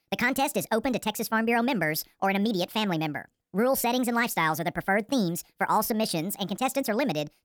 the contest is open to texas farm bureau members or an immediate family member Rural settings and lifestyles are the preferred themes for all submissions, and contestants are limited